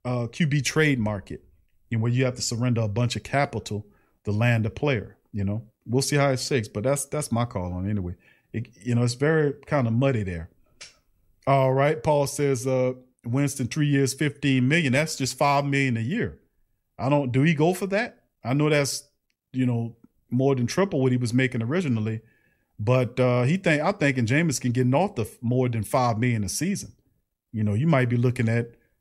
uh, QB trade market, and where you have to surrender a bunch of capital to land a player. You know, we'll see how it shakes, but that's that's my call on it anyway. It, you know, it's very kind of muddy there. All right, Paul says uh Winston three years, fifteen million. That's just five million a year. I don't do. He go for that? I know that's you know more than triple what he was making originally. But uh he think I think and Jameis can get north of more than five million a season. You know, you might be looking at